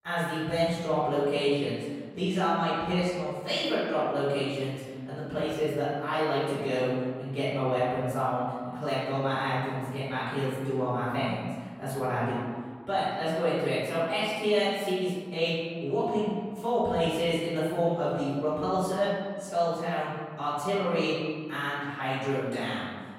as the best drop locations. These are my personal favourite drop locations and the places that I like to go and get my weapons on and collect all my items and get my kills and do all my things. That's what I do. But let's go into it. So, S tier sees a whopping four places in the form of the Repulsor, Skull Town, Artillery and hydro dam